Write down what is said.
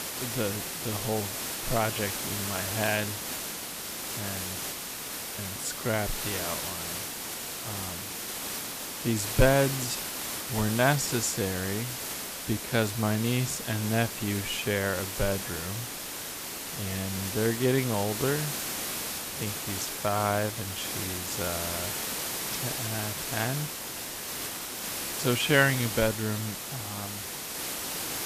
the the whole project in my head, and and scrap the outline. Um, these beds were necessary because my niece and nephew share a bedroom, and they're getting older. I think he's five and she's uh, t- uh, ten. So sharing a bedroom, um,